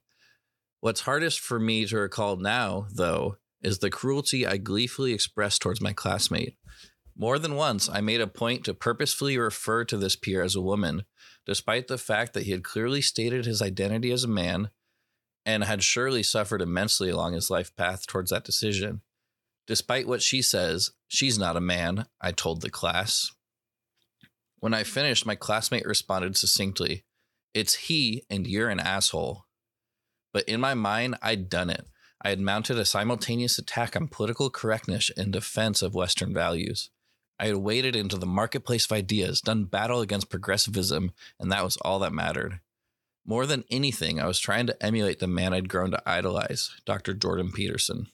What's hardest for me to recall now, though, is the cruelty I gleefully expressed towards my classmate. More than once, I made a point to purposefully refer to this peer as a woman, despite the fact that he had clearly stated his identity as a man and had surely suffered immensely along his life path towards that decision. Despite what she says, she's not a man, I told the class. When I finished my classmate responded succinctly, "It's he and you're an asshole." But in my mind I'd done it. I had mounted a simultaneous attack on political correctness in defense of western values. I had waded into the marketplace of ideas, done battle against progressivism, and that was all that mattered. More than anything, I was trying to emulate the man I'd grown to idolize, Dr. Jordan Peterson.